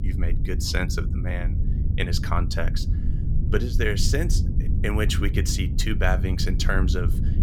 you've made good sense of the man in his context but is there a sense in which we could see two bavinks in terms of